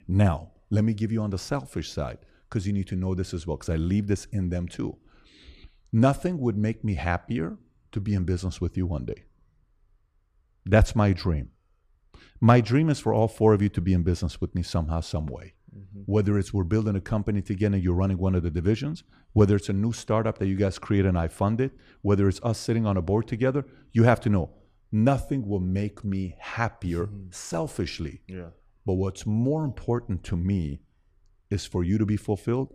Now, let me give you on the selfish side, because you need to know this as well, because I leave this in them too. Nothing would make me happier to be in business with you one day. That's my dream. My dream is for all four of you to be in business with me somehow, some way. Mm-hmm. Whether it's we're building a company together and you're running one of the divisions, whether it's a new startup that you guys create and I fund it, whether it's us sitting on a board together, you have to know nothing will make me happier mm-hmm. selfishly. Yeah. But what's more important to me is for you to be fulfilled